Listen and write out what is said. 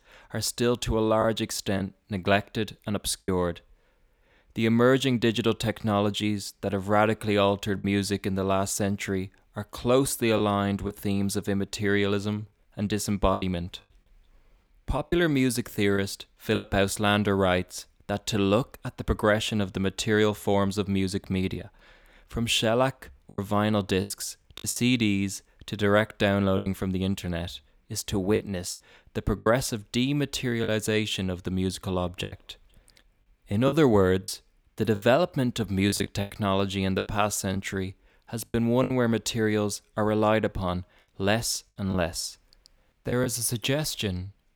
are still, to a large extent, neglected and obscured. The emerging digital technologies that have radically altered music in the last century are closely aligned with themes of immaterialism. And disembodiment. Popular music theorist Philip Auslander writes that to look at the progression of the material forms of music media, from shellac or vinyl discs to CDs to direct downloading from the internet, is to witness the progressive dematerialization of the musical object. In other words, the development of music technology in the past century has been one where materials are relied upon less and less. There is a suggestion